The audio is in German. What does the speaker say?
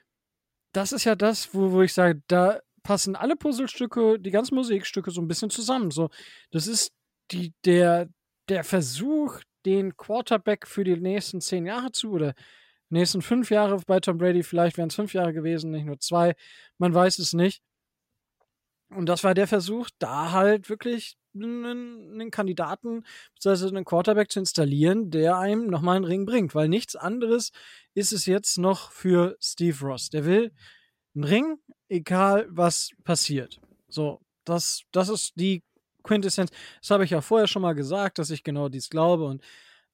das ist ja das, wo, wo ich sage, da passen alle Puzzlestücke, die ganzen Musikstücke so ein bisschen zusammen. So, das ist die, der, der Versuch, den Quarterback für die nächsten zehn Jahre zu oder Nächsten fünf Jahre bei Tom Brady, vielleicht wären es fünf Jahre gewesen, nicht nur zwei, man weiß es nicht. Und das war der Versuch, da halt wirklich einen, einen Kandidaten, beziehungsweise einen Quarterback zu installieren, der einem nochmal einen Ring bringt, weil nichts anderes ist es jetzt noch für Steve Ross. Der will einen Ring, egal was passiert. So, das, das ist die Quintessenz. Das habe ich ja vorher schon mal gesagt, dass ich genau dies glaube und